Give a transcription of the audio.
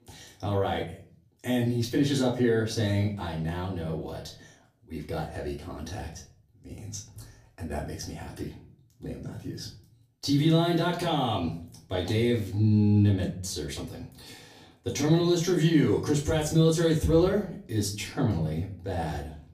all right. And he finishes up here saying, I now know what we've got heavy contact means. And that makes me happy. Liam Matthews. TVline.com. By Dave Nimitz or something. The Terminalist Review Chris Pratt's military thriller is terminally bad.